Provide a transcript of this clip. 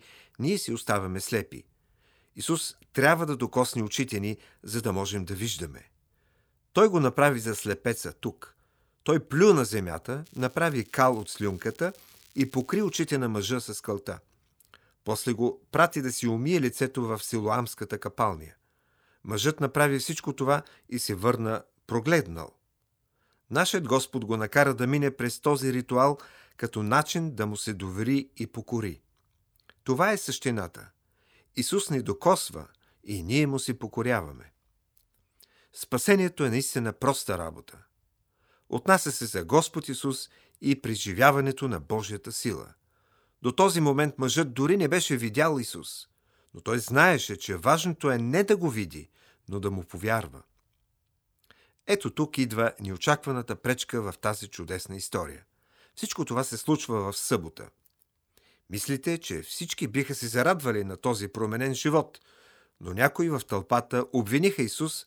ние си оставаме слепи. Исус трябва да докосне очите ни, за да можем да виждаме. Той го направи за слепеца тук. Той плю на земята, направи кал от слюнката и покри очите на мъжа с кълта. После го прати да си умие лицето в силоамската капалния. Мъжът направи всичко това и се върна прогледнал. Нашият Господ го накара да мине през този ритуал като начин да му се довери и покори. Това е същината. Исус ни докосва и ние му си покоряваме. Спасението е наистина проста работа отнася се за Господ Исус и преживяването на Божията сила. До този момент мъжът дори не беше видял Исус, но той знаеше, че важното е не да го види, но да му повярва. Ето тук идва неочакваната пречка в тази чудесна история. Всичко това се случва в събота. Мислите, че всички биха се зарадвали на този променен живот, но някои в тълпата обвиниха Исус